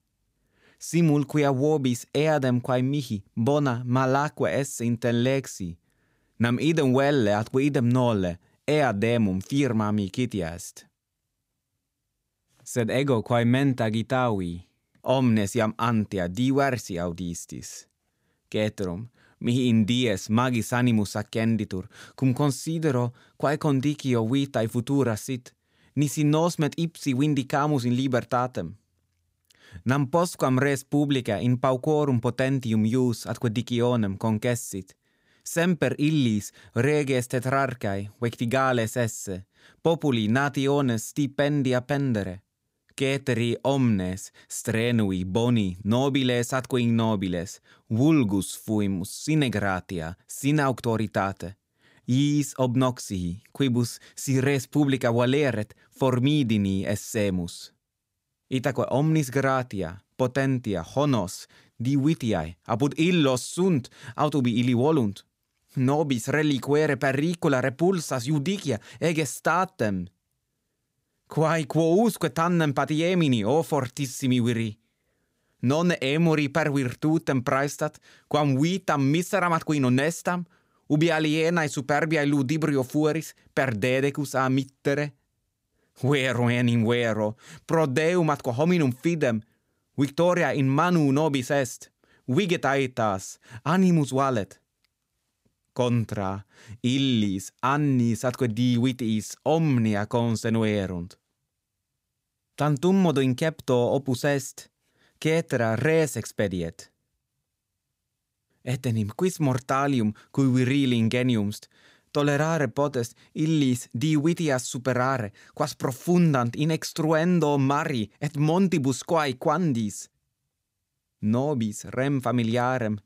simul quia vobis eadem quae mihi bona malaque esse intellexi nam idem velle atque idem nolle ea demum firma amicitia est sed ego quae ment agitavi omnes iam ante ad diversi audistis quaterum mihi in dies magis animus accenditur cum considero quae condicio vita futura sit nisi nos met ipsi vindicamus in libertatem nam postquam res publica in paucorum potentium ius atque dicionem concessit semper illis reges tetrarchae vectigales esse, populi nationes stipendia pendere, ceteri omnes, strenui, boni, nobiles atque ignobiles, vulgus fuimus sine gratia, sine auctoritate, iis obnoxii, quibus si res publica valeret, formidini essemus. Itaque omnis gratia, potentia, honos, divitiae, apud illos sunt, autubi illi volunt, nobis reliquere pericula repulsas judicia egestatem. Quae quousque tannem patiemini, o oh, fortissimi viri, non emuri per virtutem praestat quam vitam miseram atque inonestam ubi alienae superbiae ludibrio fueris per dedecus a amittere. Vero enim vero, pro Deum atque hominum fidem, victoria in manu nobis est, viget aetas, animus valet. Contra illis annis atque divitis omnia consenuerunt. Tantum modo incepto opus est, cetera res expediet. Et enim quis mortalium cui virilin geniumst, tolerare potest illis divitias superare, quas profundant in extruendo mari et montibus quae quandis. Nobis rem familiarem,